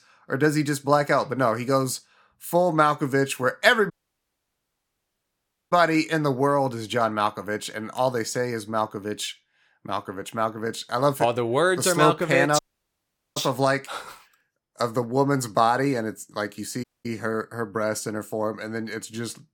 Or does he just black out? But no, he goes full Malkovich, where everybody in the world is John Malkovich, and all they say is Malkovich. Malkovich, Malkovich, I love all the words the are slow Malkovich pan up of like of the woman's body, and it's like you see her her breast and her form, and then it's just